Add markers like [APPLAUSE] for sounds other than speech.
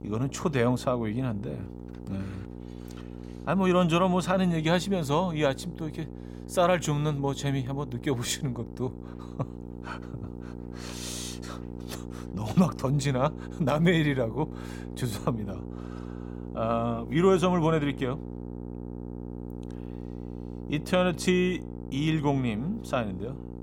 이거는 초대형 사고이긴 한데, 네. 아, 뭐 이런저런 뭐 사는 얘기 하시면서 이 아침 또 이렇게 쌀알 줍는 뭐 재미 한번 느껴보시는 것도. [LAUGHS] 너무 막 던지나? [LAUGHS] 남의 일이라고? 죄송합니다. 어, 위로의 점을 보내드릴게요.